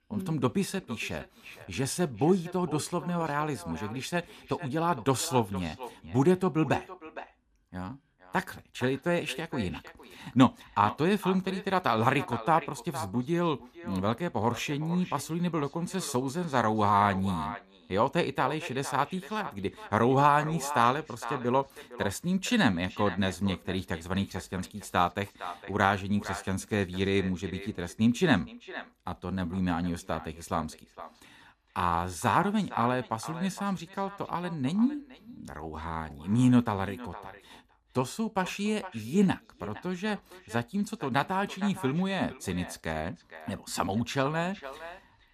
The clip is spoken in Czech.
On v tom dopise píše, že se bojí toho doslovného realismu, že když se to udělá doslovně, bude to blbé. Ja? Takhle, čili to je ještě jako jinak. No a to je film, který teda ta Larikota prostě vzbudil velké pohoršení, Pasolini byl dokonce souzen za rouhání, jo, té Itálie 60. let, kdy rouhání stále prostě bylo trestným činem, jako dnes v některých takzvaných křesťanských státech, urážení křesťanské víry může být i trestným činem. A to neblížíme ani o státech islámských. A zároveň ale Pasolini sám říkal, to ale není, Rouhání, míno ta larikota. To jsou paši jinak, protože zatímco to natáčení filmu je cynické nebo samoučelné,